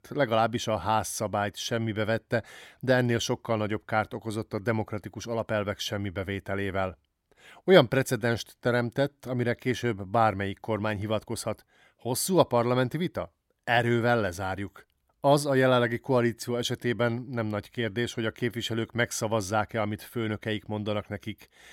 legalábbis a házszabályt semmibe vette, de ennél sokkal nagyobb kárt okozott a demokratikus alapelvek semmibevételével. Olyan precedenst teremtett, amire később bármelyik kormány hivatkozhat. Hosszú a parlamenti vita? Erővel lezárjuk. Az a jelenlegi koalíció esetében nem nagy kérdés, hogy a képviselők megszavazzák-e, amit főnökeik mondanak nekik.